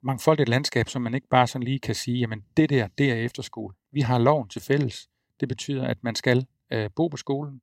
mangfoldigt landskab, som man ikke bare sådan lige kan sige, jamen det der, det er efterskole. Vi har loven til fælles. Det betyder, at man skal øh, bo på skolen.